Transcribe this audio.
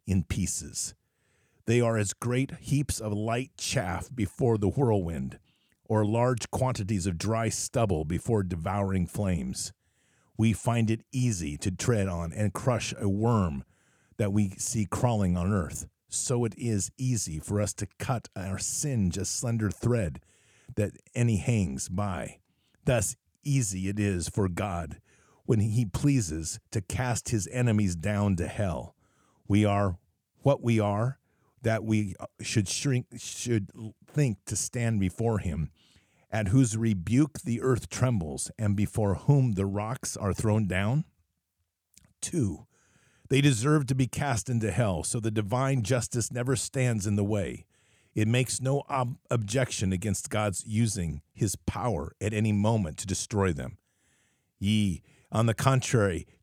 in pieces. They are as great heaps of light chaff before the whirlwind or large quantities of dry stubble before devouring flames we find it easy to tread on and crush a worm that we see crawling on earth so it is easy for us to cut or singe a slender thread that any hangs by thus easy it is for god when he pleases to cast his enemies down to hell we are what we are that we should shrink should think to stand before him at whose rebuke the earth trembles and before whom the rocks are thrown down 2 they deserve to be cast into hell so the divine justice never stands in the way it makes no ob- objection against god's using his power at any moment to destroy them ye on the contrary